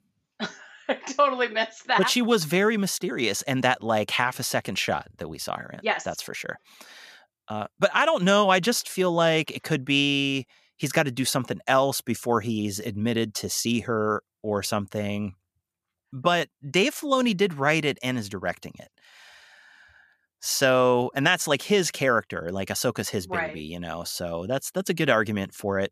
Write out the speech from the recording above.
I totally missed that. But she was very mysterious. And that like half a second shot that we saw her in. Yes, that's for sure. Uh, but I don't know. I just feel like it could be he's got to do something else before he's admitted to see her or something. But Dave Filoni did write it and is directing it. So, and that's like his character, like Ahsoka's his baby, right. you know. So that's that's a good argument for it.